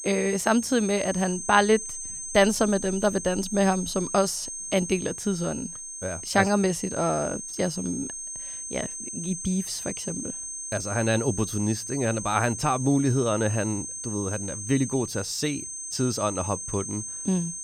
øh, samtidig med, at han bare lidt danser med dem, der vil danse med ham, som også er en del af tidsånden. Ja. Genremæssigt og ja, som, ja, i beefs for eksempel. Altså han er en opportunist, ikke? Han, er bare, han tager mulighederne, han, du ved, han er virkelig god til at se tidsånden og hoppe på den.